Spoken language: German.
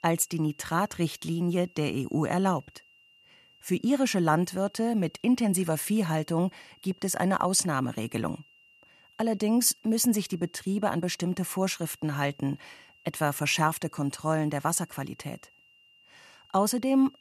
als die Nitratrichtlinie der EU erlaubt. Für irische Landwirte mit intensiver Viehhaltung gibt es eine Ausnahmeregelung. Allerdings müssen sich die Betriebe an bestimmte Vorschriften halten, etwa verschärfte Kontrollen der Wasserqualität. Außerdem